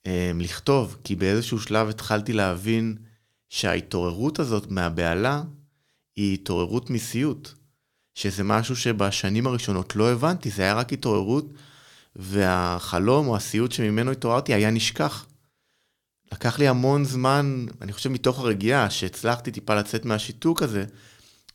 לכתוב, כי באיזשהו שלב התחלתי להבין שההתעוררות הזאת מהבהלה היא התעוררות מסיוט. שזה משהו שבשנים הראשונות לא הבנתי, זה היה רק התעוררות, והחלום או הסיוט שממנו התעוררתי היה נשכח. לקח לי המון זמן, אני חושב מתוך הרגיעה, שהצלחתי טיפה לצאת מהשיתוק הזה,